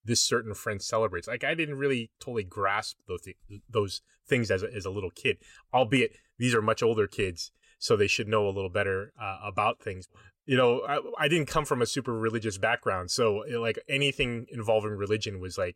this certain friend celebrates. Like I didn't really totally grasp those th- those things as a, as a little kid. Albeit these are much older kids, so they should know a little better uh, about things. You know, I, I didn't come from a super religious background, so it, like anything involving religion was